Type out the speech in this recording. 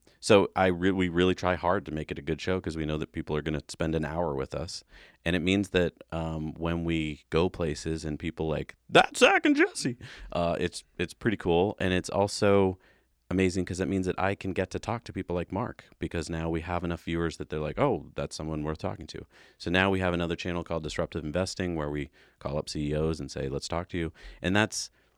so I re- we really try hard to make it a good show because we know that people are going to spend an hour with us, and it means that um, when we go places and people like that's Zach and Jesse, uh, it's it's pretty cool, and it's also. Amazing, because it means that I can get to talk to people like Mark. Because now we have enough viewers that they're like, "Oh, that's someone worth talking to." So now we have another channel called Disruptive Investing, where we call up CEOs and say, "Let's talk to you." And